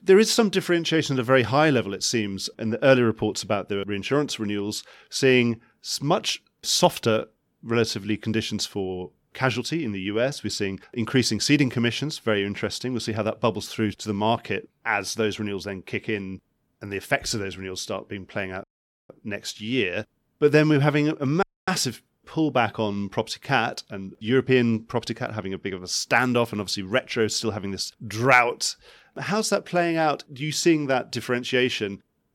There is some differentiation at a very high level, it seems, in the early reports about the reinsurance renewals, seeing much softer, relatively, conditions for casualty in the US. We're seeing increasing seeding commissions, very interesting. We'll see how that bubbles through to the market as those renewals then kick in and the effects of those renewals start being playing out next year. But then we're having a massive Pullback on Property Cat and European Property Cat having a big of a standoff, and obviously retro still having this drought. How's that playing out? Do you see that differentiation?